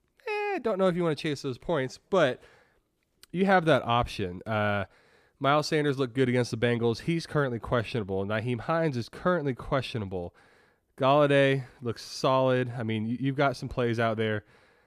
eh, don't know if you want to chase those points, but you have that option. Uh, Miles Sanders looked good against the Bengals. He's currently questionable. Naheem Hines is currently questionable. Galladay looks solid. I mean, you've got some plays out there.